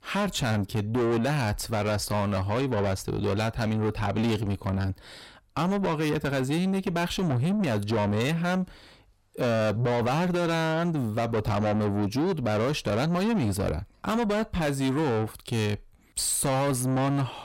هرچند که دولت و رسانه های وابسته به دولت همین رو تبلیغ میکنند اما واقعیت قضیه اینه که بخش مهمی از جامعه هم باور دارند و با تمام وجود براش دارند مایه میگذارن اما باید پذیرفت که سازمان